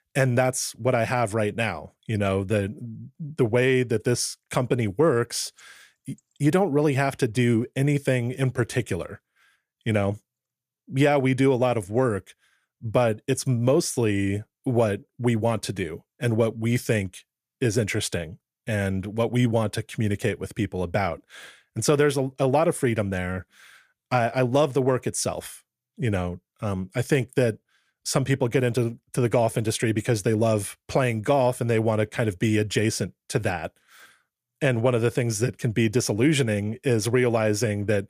And that's what I have right now. You know, the, the way that this company works, you don't really have to do anything in particular, you know? Yeah, we do a lot of work, but it's mostly what we want to do and what we think is interesting and what we want to communicate with people about. And so there's a, a lot of freedom there. I, I love the work itself, you know. Um, I think that some people get into to the golf industry because they love playing golf and they want to kind of be adjacent to that. And one of the things that can be disillusioning is realizing that.